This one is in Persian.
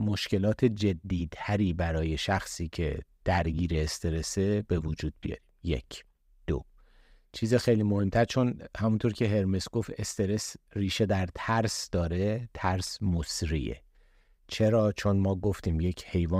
مشکلات جدید هری برای شخصی که درگیر استرسه به وجود بیاریم یک دو چیز خیلی مهمتر چون همونطور که هرمس گفت استرس ریشه در ترس داره ترس مصریه چرا چون ما گفتیم یک